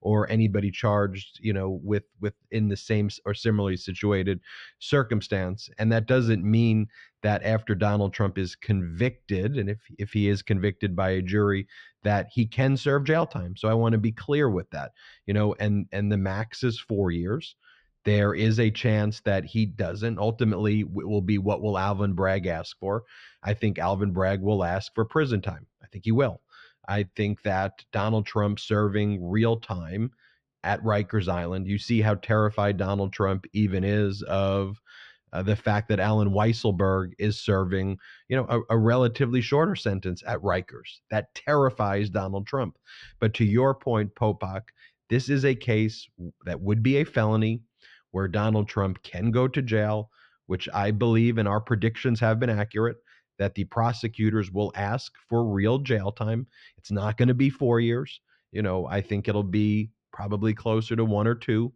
or anybody charged, you know, with, with in the same or similarly situated circumstance. And that doesn't mean that after Donald Trump is convicted and if, if he is convicted by a jury, that he can serve jail time. So I want to be clear with that, you know, and, and the max is four years there is a chance that he doesn't ultimately it will be what will alvin bragg ask for. i think alvin bragg will ask for prison time. i think he will. i think that donald trump serving real time at rikers island, you see how terrified donald trump even is of uh, the fact that alan weisselberg is serving, you know, a, a relatively shorter sentence at rikers. that terrifies donald trump. but to your point, Popak, this is a case that would be a felony. Where Donald Trump can go to jail, which I believe, and our predictions have been accurate, that the prosecutors will ask for real jail time. It's not gonna be four years. You know, I think it'll be probably closer to one or two.